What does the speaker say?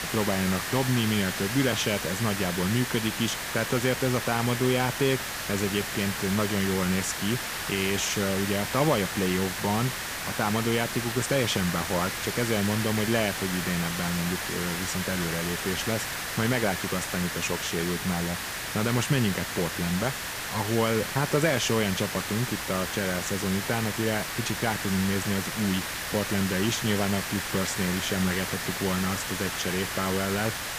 próbáljanak dobni, minél több üreset, ez nagyjából működik is. Tehát azért ez a támadójáték, ez egyébként nagyon jól néz ki, és ugye a tavaly a play ban a támadójátékuk az teljesen behalt, csak ezért mondom, hogy lehet, hogy idén ebben mondjuk viszont előrelépés lesz, majd meglátjuk aztán itt a sok sérült mellett. Na de most menjünk át Portlandbe ahol hát az első olyan csapatunk itt a cserel szezon után, akire kicsit rátudunk nézni az új Portlandre is, nyilván a Clippersnél is emlegethettük volna azt az egy cserét Powell-lel,